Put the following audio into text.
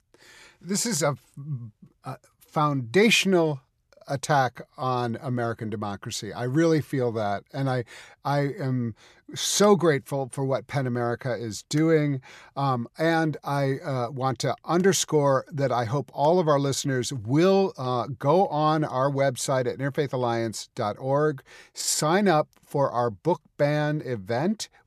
This is a, f- a foundational attack on American democracy. I really feel that, and I I am. So grateful for what PEN America is doing. Um, and I uh, want to underscore that I hope all of our listeners will uh, go on our website at interfaithalliance.org, sign up for our book ban event,